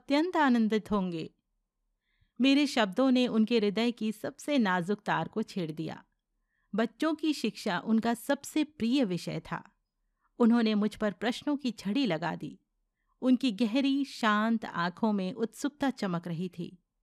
आनंदित होंगे मेरे शब्दों ने उनके हृदय की सबसे नाजुक तार को छेड़ दिया बच्चों की शिक्षा उनका सबसे प्रिय विषय था उन्होंने मुझ पर प्रश्नों की छड़ी लगा दी उनकी गहरी शांत आंखों में उत्सुकता चमक रही थी